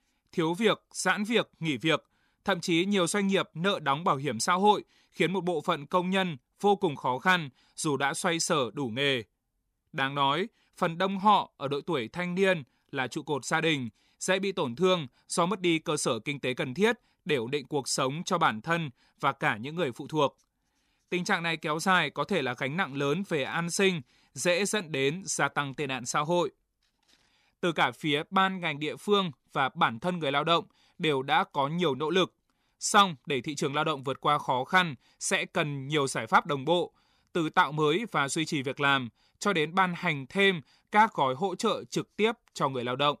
Thiếu việc, giãn việc, nghỉ việc – thậm chí nhiều doanh nghiệp nợ đóng bảo hiểm xã hội khiến một bộ phận công nhân vô cùng khó khăn dù đã xoay sở đủ nghề. Đáng nói, phần đông họ ở độ tuổi thanh niên là trụ cột gia đình sẽ bị tổn thương do mất đi cơ sở kinh tế cần thiết để ổn định cuộc sống cho bản thân và cả những người phụ thuộc. Tình trạng này kéo dài có thể là gánh nặng lớn về an sinh, dễ dẫn đến gia tăng tệ nạn xã hội. Từ cả phía ban ngành địa phương và bản thân người lao động, đều đã có nhiều nỗ lực. Song để thị trường lao động vượt qua khó khăn sẽ cần nhiều giải pháp đồng bộ, từ tạo mới và duy trì việc làm cho đến ban hành thêm các gói hỗ trợ trực tiếp cho người lao động.